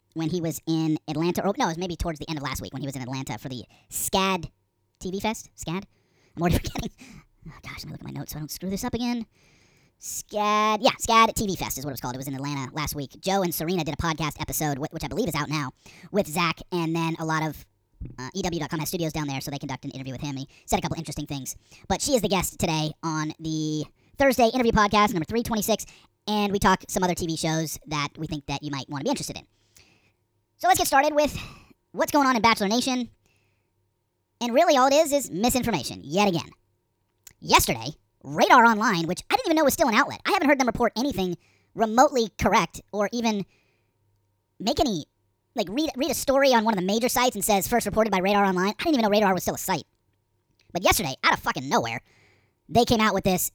when he was in Atlanta or no it was maybe towards the end of last week when he was in Atlanta for the SCAD TV Fest SCAD I'm already forgetting. Oh, gosh, let me look at my notes so I don't screw this up again. SCAD, yeah, SCAD TV Fest is what it was called. It was in Atlanta last week. Joe and Serena did a podcast episode, which I believe is out now, with Zach. And then a lot of uh, EW.com has studios down there, so they conduct an interview with him. And he said a couple interesting things. But she is the guest today on the Thursday interview podcast, number 326 and we talk some other tv shows that we think that you might want to be interested in so let's get started with what's going on in bachelor nation and really all it is is misinformation yet again yesterday radar online which i didn't even know was still an outlet i haven't heard them report anything remotely correct or even make any like, read, read a story on one of the major sites and says, first reported by Radar Online. I didn't even know Radar was still a site. But yesterday, out of fucking nowhere, they came out with this